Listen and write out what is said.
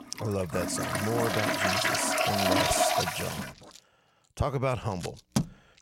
I love that song, More About Jesus and Less of John. Talk about humble